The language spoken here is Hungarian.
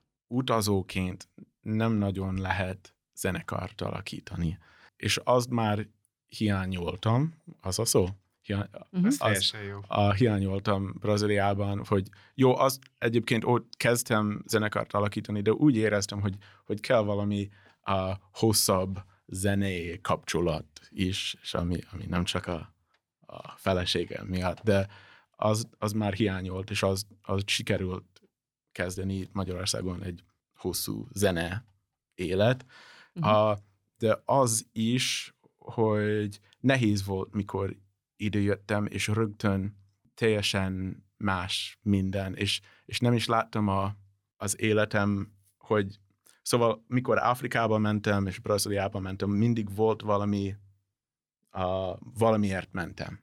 Utazóként nem nagyon lehet zenekart alakítani. És azt már hiányoltam, az a szó? Hiá... Uh-huh. Az Hiányoltam Brazíliában, hogy jó, azt egyébként ott kezdtem zenekart alakítani, de úgy éreztem, hogy hogy kell valami a hosszabb zenei kapcsolat is, és ami, ami nem csak a, a feleségem miatt, de az, az már hiányolt, és az, az sikerült. Kezdeni itt Magyarországon egy hosszú zene élet. Uh-huh. A, de az is, hogy nehéz volt, mikor időjöttem, és rögtön teljesen más minden. És, és nem is láttam a, az életem, hogy szóval, mikor Afrikába mentem, és Brazíliaba mentem, mindig volt valami, a, valamiért mentem,